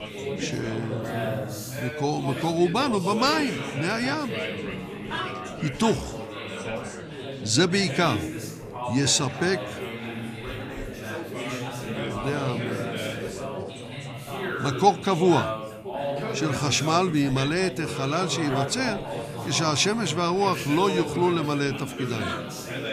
הוא מקור בנו, במים, מהים, היתוך, זה בעיקר, יספק אני יודע, מקור קבוע של חשמל וימלא את החלל שייווצר כשהשמש והרוח לא יוכלו למלא את תפקידן.